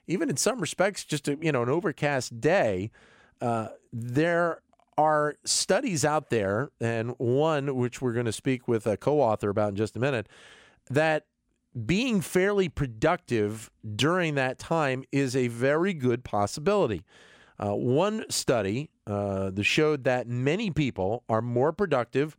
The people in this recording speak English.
even in some respects just a, you know an overcast day, uh, there. Are studies out there, and one which we're going to speak with a co-author about in just a minute, that being fairly productive during that time is a very good possibility. Uh, one study uh, that showed that many people are more productive